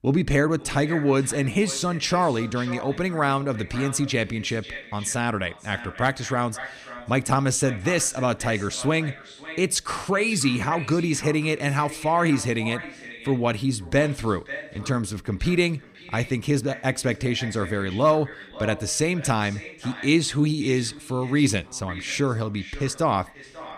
will be paired with Tiger Woods and his son, Charlie, during the opening round of the PNC Championship on Saturday. After practice rounds, Mike Thomas said this about Tiger Swing it's crazy how good he's hitting it and how far he's hitting it for what he's been through in terms of competing. I think his expectations are very low, but at the same time, he is who he is for a reason. So I'm sure he'll be pissed off